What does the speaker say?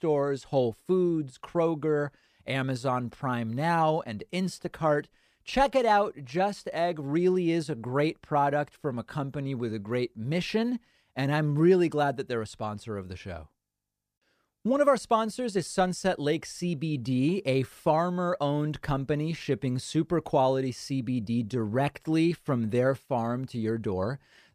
Whole Foods, Kroger. Amazon Prime Now and Instacart. Check it out. Just Egg really is a great product from a company with a great mission. And I'm really glad that they're a sponsor of the show. One of our sponsors is Sunset Lake CBD, a farmer-owned company shipping super quality CBD directly from their farm to your door.